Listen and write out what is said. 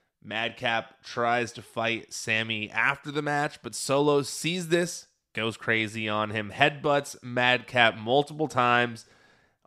Madcap tries to fight Sammy after the match, but Solo sees this, goes crazy on him, headbutts Madcap multiple times,